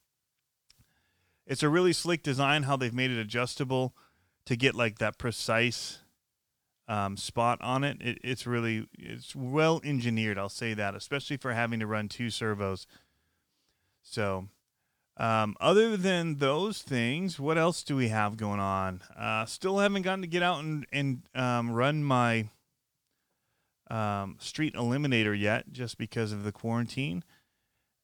it's a really slick design how they've made it adjustable to get like that precise um, spot on it. it it's really it's well engineered I'll say that especially for having to run two servos. So, um, other than those things, what else do we have going on? Uh, still haven't gotten to get out and and um, run my um, street eliminator yet, just because of the quarantine,